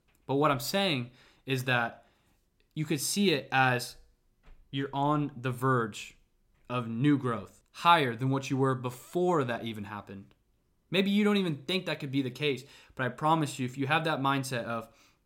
But what I'm saying is that you could see it as you're on the verge of new growth, higher than what you were before that even happened. Maybe you don't even think that could be the case, but I promise you, if you have that mindset of